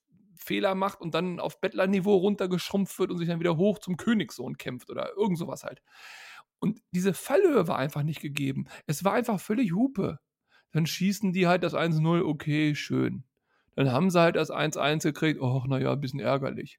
Fehler macht und dann auf Bettlerniveau runtergeschrumpft wird und sich dann wieder hoch zum Königssohn kämpft oder irgend sowas halt. Und diese Fallhöhe war einfach nicht gegeben. Es war einfach völlig hupe. Dann schießen die halt das 1-0, okay, schön. Dann haben sie halt das 1-1 gekriegt. oh, naja, ein bisschen ärgerlich.